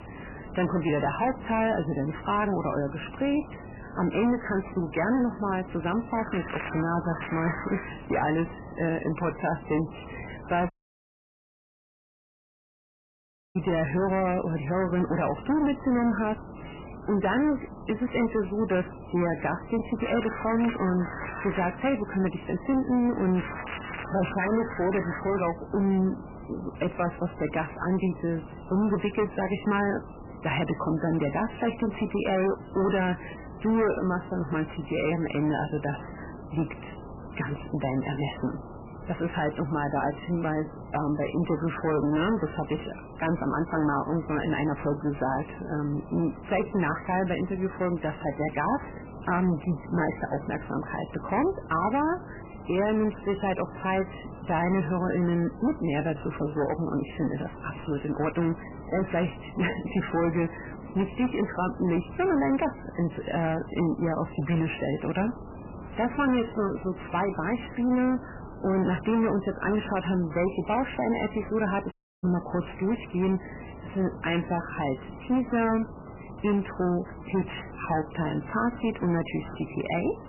Dann kommt wieder der Hauptteil, also deine Fragen oder euer Gespräch. Am Ende kannst du gerne nochmal zusammenfassen. Das ist optional, sag ich mal, wie alles äh, im Podcasting, was die der Hörer oder die Hörerin oder auch du mitgenommen hast. Und dann ist es entweder so, dass der Gast den CTA bekommt und du sagst, hey, wo können wir dich empfinden? Und wahrscheinlich wurde die Folge auch um so etwas, was der Gast anbietet, rumgewickelt, sage ich mal. Daher bekommt dann der Gast vielleicht den CTA. Oder du machst dann nochmal ein CTA am Ende. Also das liegt ganz in deinem Ermessen. Das ist halt nochmal da als Hinweis ähm, bei Interviewfolgen. Ne? Das hatte ich ganz am Anfang mal irgendwann in einer Folge gesagt. Ähm, vielleicht ein Nachteil bei Interviewfolgen, dass halt der Gast ähm, die meiste Aufmerksamkeit bekommt, aber er nimmt sich halt auch Zeit, deine HörerInnen mit Mehrwert zu versorgen. Und ich finde das absolut in Ordnung, wenn vielleicht die Folge nicht dich ins Rampenlicht, sondern dein Gast ins, äh, in ja, auf die Bühne stellt, oder? Das waren jetzt nur so zwei Beispiele. Und nachdem wir uns jetzt angeschaut haben, welche Bausteine Episode hat, das ich nochmal kurz durchgehen. Das sind einfach halt Teaser, Intro, Pitch, Hauptteil und Fazit und natürlich CTA.